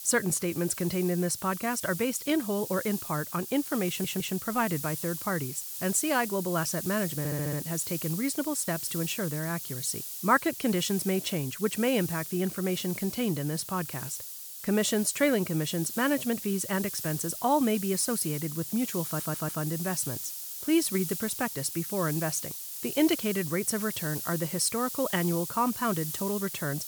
Certain statements contained in this podcast are based in whole or in part on information provided by third parties, and CI Global Asset Management has taken reasonable steps to ensure their accuracy. Market conditions may change, which may impact the information contained in this podcast. Commissions, trailing commissions, management fees, and expenses all may be associated with mutual fund investments. Please read the prospectus before investing. The indicated rates of return are the historical annual compounded total returns,